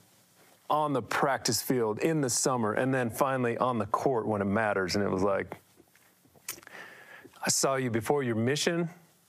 on the practice field in the summer and then finally on the court when it matters and it was like i saw you before your mission